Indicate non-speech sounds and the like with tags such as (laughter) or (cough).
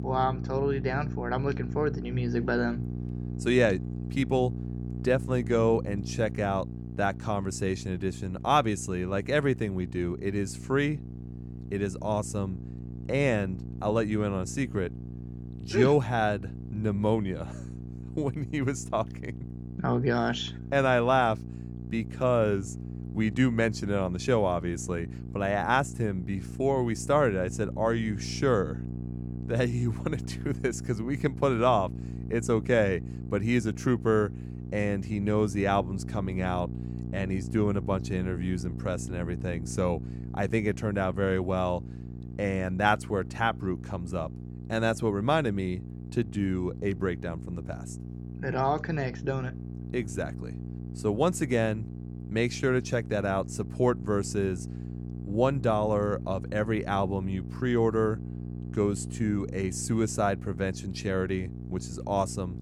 Well, I'm totally down for it. I'm looking forward to new music by them. So, yeah, people definitely go and check out that conversation edition. Obviously, like everything we do, it is free, it is awesome. And I'll let you in on a secret Joe (laughs) had pneumonia. When he was talking. Oh, gosh. And I laugh because we do mention it on the show, obviously. But I asked him before we started, I said, Are you sure that you want to do this? Because we can put it off. It's okay. But he is a trooper and he knows the album's coming out and he's doing a bunch of interviews and press and everything. So I think it turned out very well. And that's where Taproot comes up. And that's what reminded me to do a breakdown from the past. It all connects, don't it? Exactly. So, once again, make sure to check that out. Support versus $1 of every album you pre order goes to a suicide prevention charity, which is awesome.